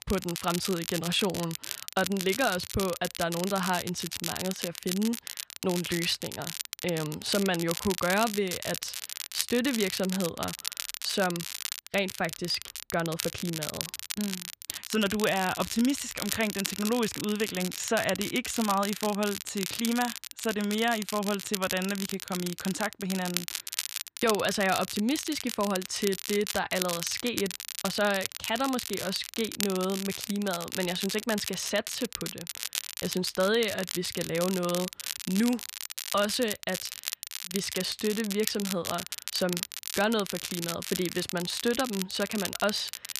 på den fremtidige generation, og den ligger også på, at der er nogen, der har incitamentet til at finde nogle løsninger, øhm, som man jo kunne gøre ved at støtte virksomheder, som rent faktisk gør noget for klimaet. Mm. Så når du er optimistisk omkring den teknologiske udvikling, så er det ikke så meget i forhold til klima, så er det mere i forhold til, hvordan vi kan komme i kontakt med hinanden? Jo, altså jeg er optimistisk i forhold til det, der allerede er sket, og så kan der måske også ske noget med klimaet, men jeg synes ikke, man skal satse på det. Jeg synes stadig, at vi skal lave noget nu, også at vi skal støtte virksomheder, som gør noget for klimaet, fordi hvis man støtter dem, så kan man også